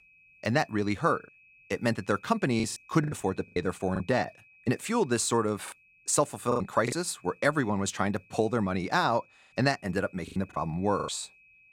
And that really hurt. It meant that their companies couldn't afford to pay their foreign debt. And it fueled this sort of self fulfilling crisis where everyone was trying to pull their money out, and that ended up making the problem worse.